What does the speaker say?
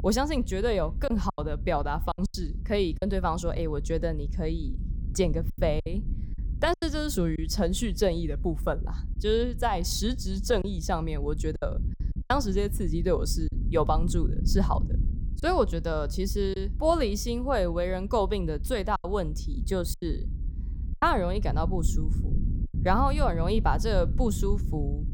我相信绝对有更好的表达方式可以跟对方说：“哎、欸，我觉得你可以减个肥。”但是这是属于程序正义的部分啦，就是在实质正义上面，我觉得。当时这些刺激对我是有帮助的，是好的。所以我觉得，其实玻璃心会为人诟病的最大问题，就是他很容易感到不舒服，然后又很容易把这个不舒服